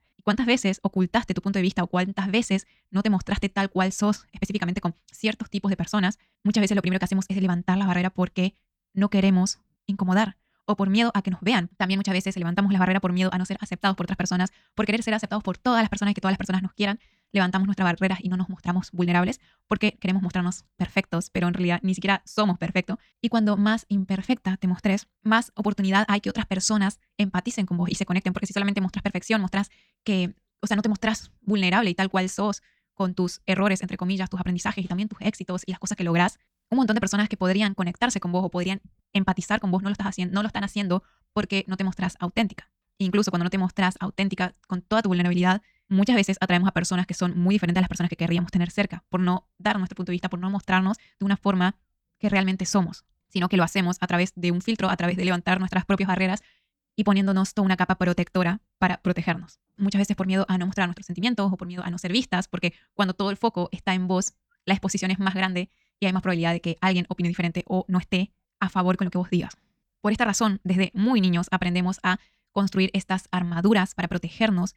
¿Cuántas veces ocultaste tu punto de vista o cuántas veces no te mostraste tal cual sos específicamente con ciertos tipos de personas? Muchas veces lo primero que hacemos es levantar la barrera porque no queremos incomodar o por miedo a que nos vean. También muchas veces levantamos la barrera por miedo a no ser aceptados por otras personas, por querer ser aceptados por todas las personas y que todas las personas nos quieran levantamos nuestras barreras y no nos mostramos vulnerables porque queremos mostrarnos perfectos, pero en realidad ni siquiera somos perfectos y cuando más imperfecta te mostres, más oportunidad hay que otras personas empaticen con vos y se conecten porque si solamente mostras perfección, mostrás que o sea, no te mostrás vulnerable y tal cual sos con tus errores entre comillas, tus aprendizajes y también tus éxitos y las cosas que lográs, un montón de personas que podrían conectarse con vos o podrían empatizar con vos no lo estás haciendo, no lo están haciendo porque no te mostrás auténtica. E incluso cuando no te mostrás auténtica con toda tu vulnerabilidad, muchas veces atraemos a personas que son muy diferentes a las personas que querríamos tener cerca, por no dar nuestro punto de vista por no mostrarnos de una forma que realmente somos, sino que lo hacemos a través de un filtro, a través de levantar nuestras propias barreras y poniéndonos toda una capa protectora para protegernos. Muchas veces por miedo a no mostrar nuestros sentimientos o por miedo a no ser vistas, porque cuando todo el foco está en vos, la exposición es más grande. Y hay más probabilidad de que alguien opine diferente o no esté a favor con lo que vos digas. Por esta razón, desde muy niños aprendemos a construir estas armaduras para protegernos.